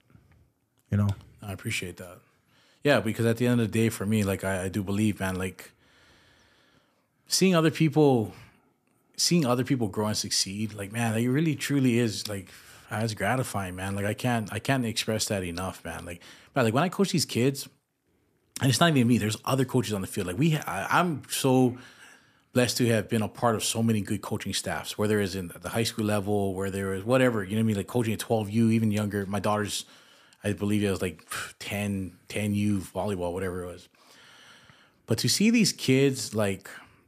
you know i appreciate that yeah because at the end of the day for me like i, I do believe man like seeing other people seeing other people grow and succeed like man like it really truly is like as gratifying man like i can't i can't express that enough man like but like when i coach these kids and it's not even me there's other coaches on the field like we I, i'm so blessed to have been a part of so many good coaching staffs whether it's in the high school level where there is whatever you know what i mean like coaching at 12u even younger my daughter's i believe it was like 10 10 u volleyball whatever it was but to see these kids like